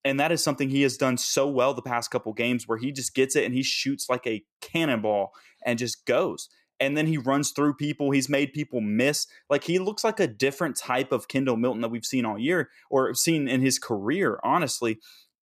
And that is something he has done so well the past couple games where he just gets it and he shoots like a cannonball and just goes. And then he runs through people. He's made people miss. Like he looks like a different type of Kendall Milton that we've seen all year or seen in his career, honestly.